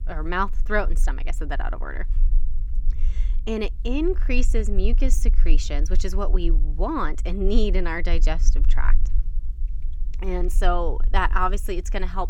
or mouth, throat, and stomach. I said that out of order. And it increases mucus secretions, which is what we want and need in our digestive tract. And so that obviously it's going to